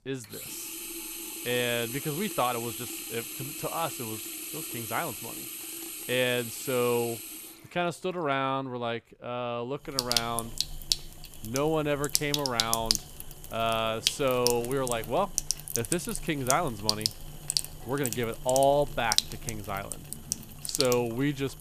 is this? And because we thought it was just if to, to us, it was it was King's Island's money. And so we kind of stood around. We're like uh, looking around. No one ever came around. Uh, so we were like, well, if this is King's Island's money, we're going to give it all back to King's Island. So we just